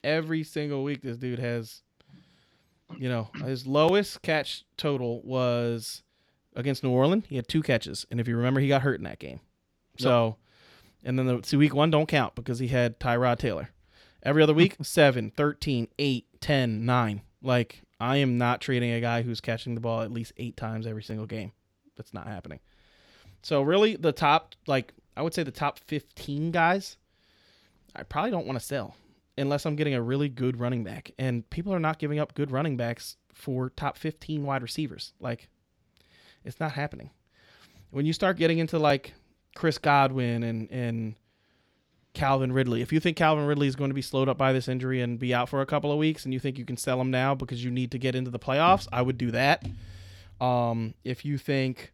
every single week this dude has you know, his lowest catch total was against New Orleans. He had two catches. And if you remember, he got hurt in that game. So, yep. and then the see week one don't count because he had Tyrod Taylor. Every other week, seven, 13, eight, 10, nine. Like, I am not treating a guy who's catching the ball at least eight times every single game. That's not happening. So, really, the top, like, I would say the top 15 guys, I probably don't want to sell. Unless I'm getting a really good running back, and people are not giving up good running backs for top 15 wide receivers, like it's not happening. When you start getting into like Chris Godwin and and Calvin Ridley, if you think Calvin Ridley is going to be slowed up by this injury and be out for a couple of weeks, and you think you can sell him now because you need to get into the playoffs, I would do that. Um, if you think.